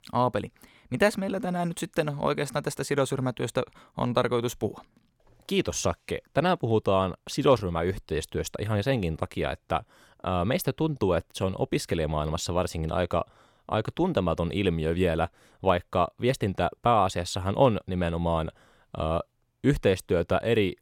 Aapeli, mitäs meillä tänään nyt sitten oikeastaan tästä sidosryhmätyöstä on tarkoitus puhua? Kiitos, Sakke. Tänään puhutaan sidosryhmäyhteistyöstä ihan senkin takia, että ä, meistä tuntuu, että se on opiskelemaailmassa varsinkin aika, aika tuntematon ilmiö vielä, vaikka viestintä pääasiassahan on nimenomaan ä, yhteistyötä eri